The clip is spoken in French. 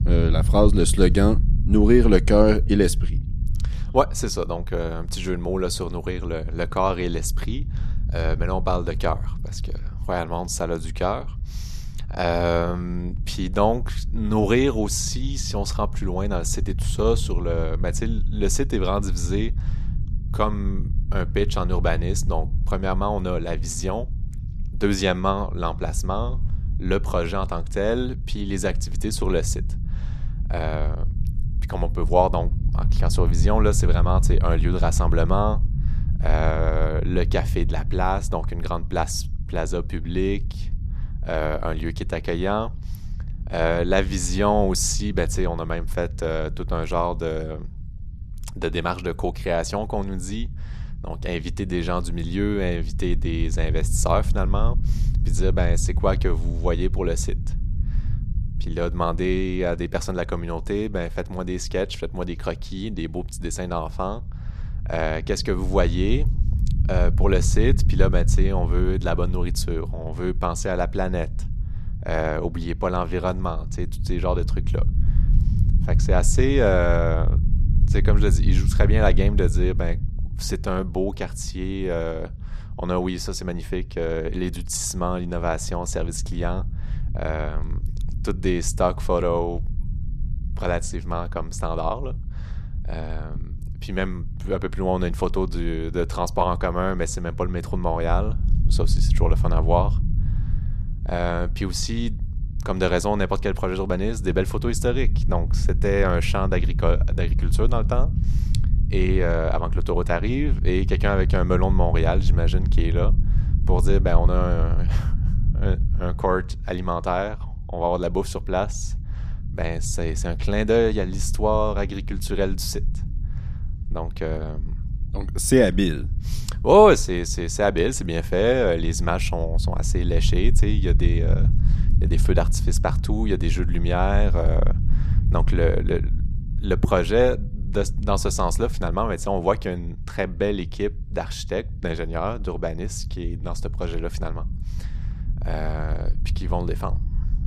la phrase, le slogan, nourrir le cœur et l'esprit. Ouais, c'est ça. Donc, euh, un petit jeu de mots là, sur nourrir le, le corps et l'esprit. Euh, mais là, on parle de cœur, parce que Royal ouais, Monde, ça a du cœur. Euh, puis donc, nourrir aussi, si on se rend plus loin dans le site et tout ça, sur le ben, le site est vraiment divisé comme un pitch en urbanisme. Donc, premièrement, on a la vision, deuxièmement, l'emplacement, le projet en tant que tel, puis les activités sur le site. Euh, puis comme on peut voir, donc, en cliquant sur vision, là, c'est vraiment un lieu de rassemblement, euh, le café de la place, donc une grande place, Plaza Public. Euh, un lieu qui est accueillant. Euh, la vision aussi, ben, on a même fait euh, tout un genre de, de démarche de co-création qu'on nous dit. Donc, inviter des gens du milieu, inviter des investisseurs finalement, puis dire Ben, c'est quoi que vous voyez pour le site. Puis là, demander à des personnes de la communauté, Ben, faites-moi des sketchs, faites-moi des croquis, des beaux petits dessins d'enfants. Euh, qu'est-ce que vous voyez? Euh, pour le site, puis là, ben t'sais, on veut de la bonne nourriture, on veut penser à la planète, euh, oubliez pas l'environnement, tous ces genres de trucs-là. Fait que c'est assez, c'est euh, comme je le dis, il très bien la game de dire, ben, c'est un beau quartier, euh, on a, oui, ça, c'est magnifique, euh, l'édutissement, l'innovation, service client, euh, toutes des stock photos relativement comme standard, là. Euh, puis même un peu plus loin, on a une photo du, de transport en commun, mais c'est même pas le métro de Montréal. Ça aussi, c'est toujours le fun à voir. Euh, puis aussi, comme de raison, n'importe quel projet d'urbanisme, des belles photos historiques. Donc, c'était un champ d'agriculture dans le temps. Et euh, avant que l'autoroute arrive, et quelqu'un avec un melon de Montréal, j'imagine, qui est là, pour dire on a un, un, un court alimentaire, on va avoir de la bouffe sur place. Ben c'est, c'est un clin d'œil à l'histoire agriculturelle du site. Donc, euh, donc c'est habile. Oh, c'est, c'est, c'est habile, c'est bien fait. Euh, les images sont, sont assez léchées. Il y, euh, y a des feux d'artifice partout, il y a des jeux de lumière. Euh, donc, le, le, le projet, de, dans ce sens-là, finalement, ben, on voit qu'il y a une très belle équipe d'architectes, d'ingénieurs, d'urbanistes qui est dans ce projet-là, finalement, euh, puis qui vont le défendre.